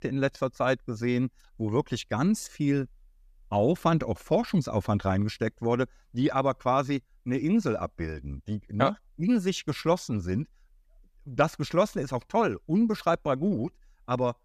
in letzter Zeit gesehen, wo wirklich ganz viel Aufwand, auch Forschungsaufwand reingesteckt wurde, die aber quasi eine Insel abbilden, die ja? in sich geschlossen sind. Das Geschlossene ist auch toll, unbeschreibbar gut, aber